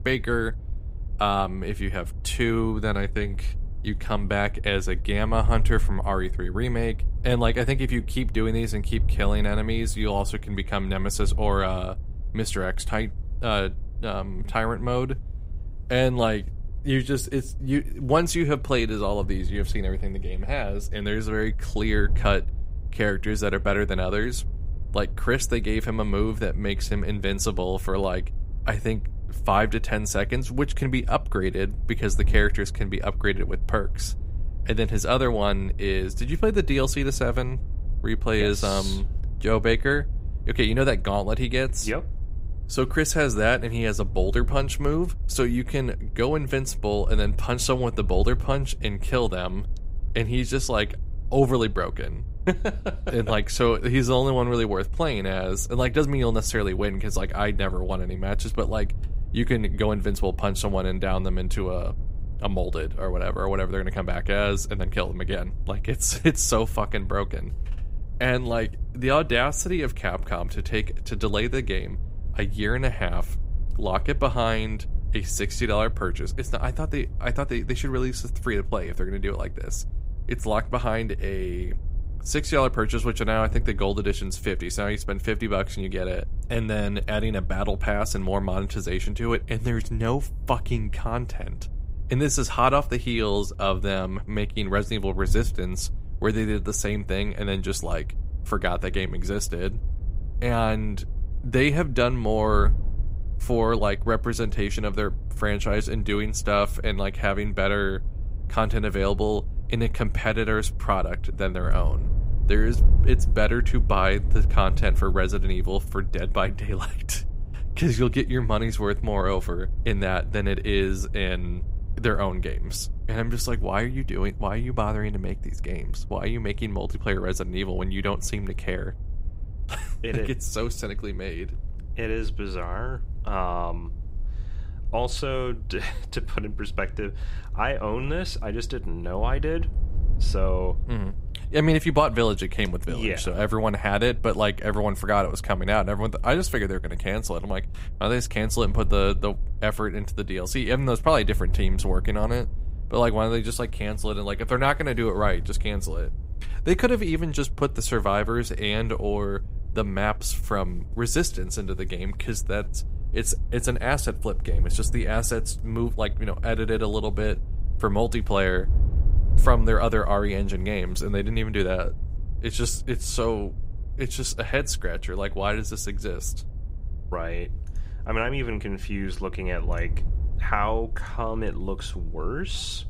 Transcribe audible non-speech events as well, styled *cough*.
Baker. Um, if you have two, then I think you come back as a gamma hunter from re3 remake and like i think if you keep doing these and keep killing enemies you also can become nemesis or uh mr x ty- uh, um, tyrant mode and like you just it's you once you have played as all of these you have seen everything the game has and there's very clear cut characters that are better than others like chris they gave him a move that makes him invincible for like i think Five to ten seconds, which can be upgraded because the characters can be upgraded with perks. And then his other one is Did you play the DLC to seven replay? Is yes. um Joe Baker okay? You know that gauntlet he gets? Yep, so Chris has that and he has a boulder punch move, so you can go invincible and then punch someone with the boulder punch and kill them. And he's just like overly broken, *laughs* *laughs* and like so he's the only one really worth playing as. And like, doesn't mean you'll necessarily win because like I never won any matches, but like you can go invincible punch someone and down them into a, a molded or whatever or whatever they're gonna come back as and then kill them again like it's it's so fucking broken and like the audacity of capcom to take to delay the game a year and a half lock it behind a $60 purchase it's not i thought they i thought they, they should release a free to play if they're gonna do it like this it's locked behind a $60 purchase, which are now I think the gold edition is 50 So now you spend 50 bucks and you get it. And then adding a battle pass and more monetization to it. And there's no fucking content. And this is hot off the heels of them making Resident Evil Resistance, where they did the same thing and then just like forgot that game existed. And they have done more for like representation of their franchise and doing stuff and like having better content available in a competitor's product than their own. There is it's better to buy the content for Resident Evil for Dead by Daylight because you'll get your money's worth more over in that than it is in their own games. And I'm just like, why are you doing why are you bothering to make these games? Why are you making multiplayer Resident Evil when you don't seem to care? It gets *laughs* like so cynically made. It is bizarre. Um, also, d- *laughs* to put in perspective, I own this. I just didn't know I did so mm-hmm. i mean if you bought village it came with village yeah. so everyone had it but like everyone forgot it was coming out and everyone th- i just figured they were going to cancel it i'm like why don't they just cancel it and put the the effort into the dlc even though it's probably different teams working on it but like why don't they just like cancel it and like if they're not going to do it right just cancel it they could have even just put the survivors and or the maps from resistance into the game because that's it's it's an asset flip game it's just the assets move like you know edited a little bit for multiplayer from their other RE engine games, and they didn't even do that. It's just, it's so, it's just a head scratcher. Like, why does this exist? Right. I mean, I'm even confused looking at, like, how come it looks worse